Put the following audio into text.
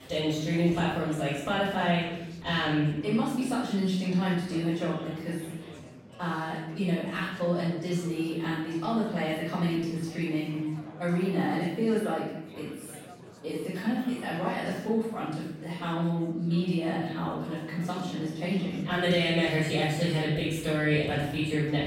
and streaming platforms like spotify um, it must be such an interesting time to do her job because uh, you know, Apple and Disney and these other players are coming into the streaming arena, and it feels like it's it's the kind of, it's a right at the forefront of how media and how kind of consumption is changing. On the day I met her, she actually had a big story about the future of